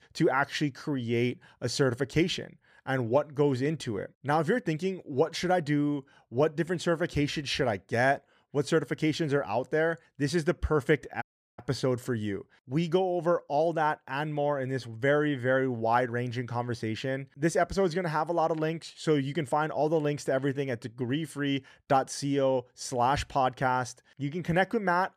to actually create a certification and what goes into it. Now if you're thinking what should I do? What different certifications should I get? what certifications are out there this is the perfect episode for you we go over all that and more in this very very wide ranging conversation this episode is going to have a lot of links so you can find all the links to everything at degreefree.co slash podcast you can connect with matt